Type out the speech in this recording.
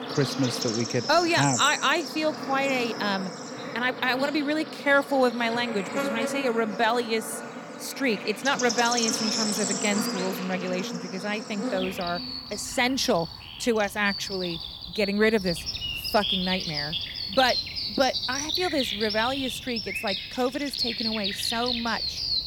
Christmas that we could have. Oh yeah. Have. I, I feel quite a um and I, I wanna be really careful with my language because when I say a rebellious streak, it's not rebellious in terms of against rules and regulations, because I think those are essential to us actually getting rid of this fucking nightmare. But but I feel this rebellious streak, it's like COVID has taken away so much.